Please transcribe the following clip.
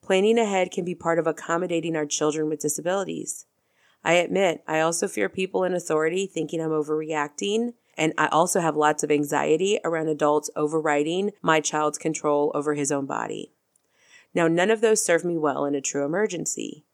planning ahead can be part of accommodating our children with disabilities i admit i also fear people in authority thinking i'm overreacting and i also have lots of anxiety around adults overriding my child's control over his own body. now none of those served me well in a true emergency